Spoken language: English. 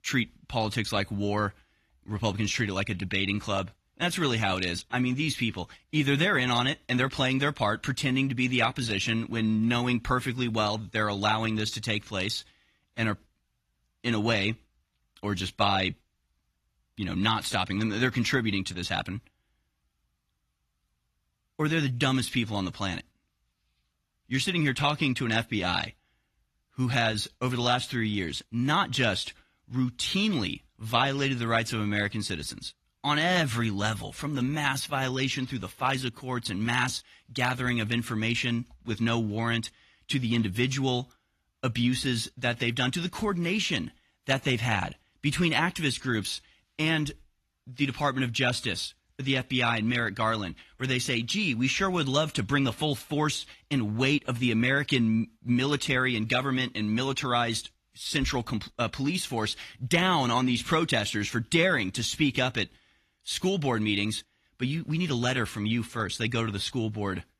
treat politics like war, Republicans treat it like a debating club. That's really how it is. I mean, these people either they're in on it and they're playing their part, pretending to be the opposition when knowing perfectly well that they're allowing this to take place, and are in a way, or just by, you know, not stopping them. They're contributing to this happen. Or they're the dumbest people on the planet. You're sitting here talking to an FBI who has, over the last three years, not just routinely violated the rights of American citizens on every level, from the mass violation through the FISA courts and mass gathering of information with no warrant, to the individual abuses that they've done, to the coordination that they've had between activist groups and the Department of Justice. The FBI and Merrick Garland, where they say, gee, we sure would love to bring the full force and weight of the American military and government and militarized central com- uh, police force down on these protesters for daring to speak up at school board meetings. But you, we need a letter from you first. They go to the school board